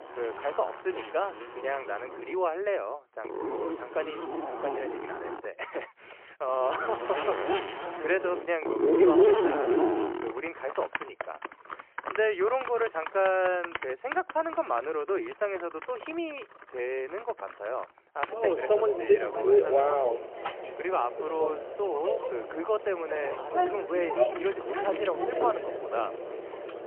그갈수 없으니까 그냥 나는 그리워할래요. 장, 뭐 잠깐이 잠깐이란 얘기는 안 했는데 어 그래도 그냥 뭐 그리워하겠다. 그 우린 갈수 없으니까 근데 요런 거를 잠깐 그 생각하는 것만으로도 일상에서도 또 힘이 되는 것 같아요. 아 그땐 그랬었지라고 회상을 하고 그리고 앞으로 또그 그것 때문에 아 지금 왜 이러지 못하지라고 슬퍼하는 것보다